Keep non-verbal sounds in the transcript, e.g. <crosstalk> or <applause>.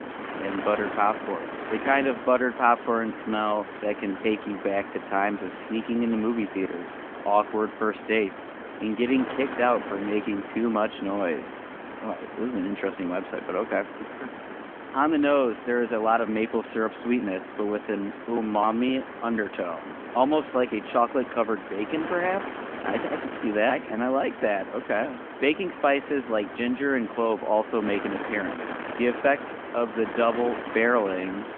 and buttered popcorn. The kind of buttered popcorn smell that can take you back to times of sneaking into movie theaters, awkward first dates, and getting kicked out for making too much noise. Oh, this is an interesting website, but okay. <laughs> On the nose, there is a lot of maple syrup sweetness, but with an umami undertone almost like a chocolate covered bacon perhaps i, I could see that I can and see i like that, that. Yeah. okay baking spices like ginger and clove also make an appearance the effect of the double barreling